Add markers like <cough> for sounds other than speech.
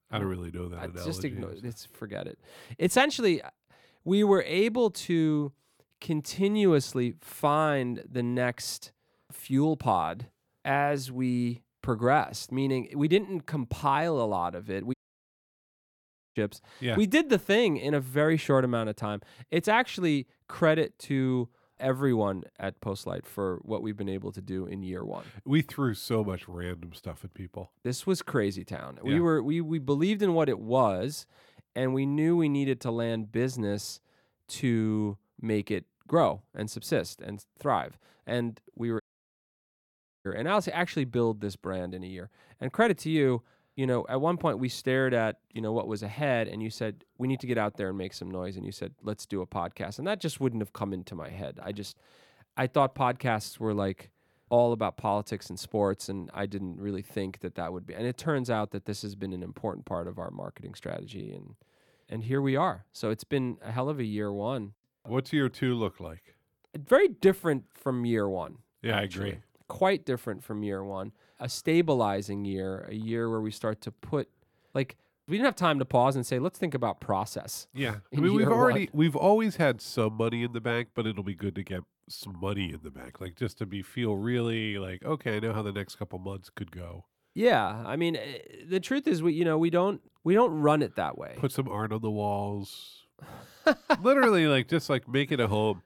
I don't really know that I, analogy. Just ignore it. Forget it. Essentially, we were able to continuously find the next fuel pod as we progressed meaning we didn't compile a lot of it we relationships yeah. we did the thing in a very short amount of time it's actually credit to everyone at Postlight for what we've been able to do in year 1 we threw so much random stuff at people this was crazy town yeah. we were we we believed in what it was and we knew we needed to land business to make it grow and subsist and thrive and we were year and i'll actually build this brand in a year and credit to you you know at one point we stared at you know what was ahead and you said we need to get out there and make some noise and you said let's do a podcast and that just wouldn't have come into my head i just i thought podcasts were like all about politics and sports and i didn't really think that that would be and it turns out that this has been an important part of our marketing strategy and and here we are so it's been a hell of a year one What's year 2 look like? Very different from year 1. Yeah, actually. I agree. Quite different from year 1. A stabilizing year, a year where we start to put like we didn't have time to pause and say let's think about process. Yeah. I mean, we've one. already we've always had some money in the bank, but it'll be good to get some money in the bank like just to be feel really like okay, I know how the next couple months could go. Yeah. I mean the truth is we you know, we don't we don't run it that way. Put some art on the walls. <laughs> literally like just like making it a home.